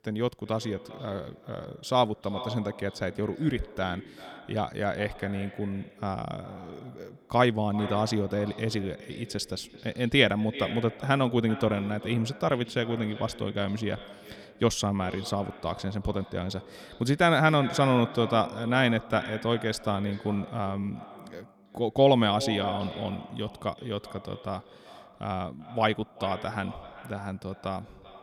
jotkut asiat ää, ää, saavuttamatta sen takia, että sä et joudu yrittämään ja, ja ehkä niin kun, ää, kaivaa niitä asioita esille itsestäsi, en, en tiedä, mutta, mutta hän on kuitenkin todennut että ihmiset tarvitsevat kuitenkin vastoinkäymisiä jossain määrin saavuttaakseen sen potentiaalinsa. Mutta hän on sanonut tota, näin, että, että oikeastaan niin kun, äm, kolme asiaa on, on jotka... jotka tota, vaikuttaa tähän, tähän tuota, ää,